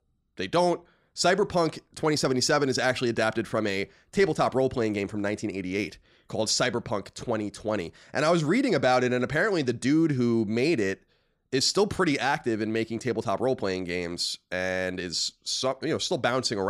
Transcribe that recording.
They don't. Cyberpunk 2077 is actually adapted from a tabletop role playing game from 1988. Called Cyberpunk 2020, and I was reading about it, and apparently the dude who made it is still pretty active in making tabletop role playing games, and is so, you know still bouncing